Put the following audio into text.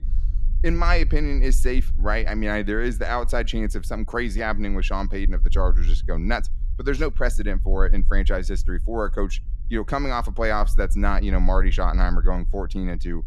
in my opinion is safe right i mean I, there is the outside chance of something crazy happening with sean payton if the chargers just go nuts but there's no precedent for it in franchise history for a coach you know coming off a of playoffs that's not you know marty schottenheimer going 14 into